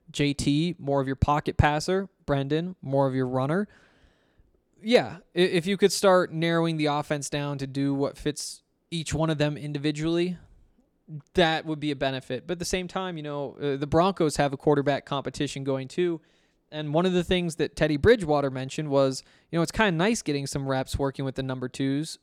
jt more of your pocket passer brendan more of your runner yeah if you could start narrowing the offense down to do what fits each one of them individually that would be a benefit but at the same time you know the broncos have a quarterback competition going too and one of the things that Teddy Bridgewater mentioned was, you know, it's kind of nice getting some reps working with the number twos